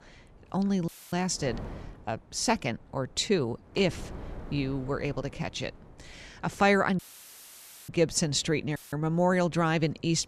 It only lasted a second or two if you were able to catch it a fire on Gibson Street near Memorial Drive in East